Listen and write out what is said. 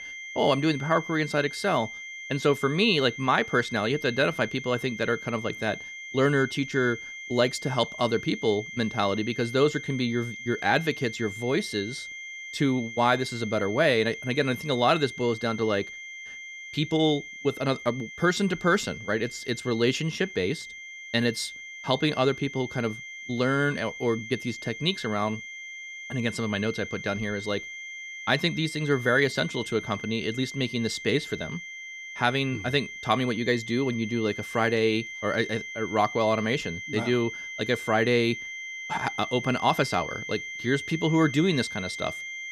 Oh, I'm doing the Power Query inside Excel. And so for me, like my personality, you have to identify people I think that are kind of like that learner teacher likes to help other people mentality because those are can be your your advocates, your voices to why this is a better way and, I, and again i think a lot of this boils down to like people with another a person to person right it's it's relationship based and it's helping other people kind of learn or, or get these techniques around and again some of my notes i put down here is like i think these things are very essential to a company at least making the space for them having mm-hmm. i think tommy what you guys do when you do like a friday or a, a rockwell automation they wow. do like a friday open office hour like here's people who are doing this kind of stuff